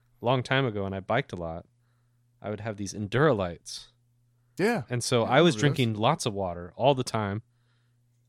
a long time ago, and I biked a lot, I would have these enduro lights. Yeah. And so I, I was, was drinking lots of water all the time,